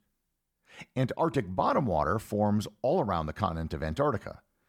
Antarctic bottom water forms all around the continent of Antarctica,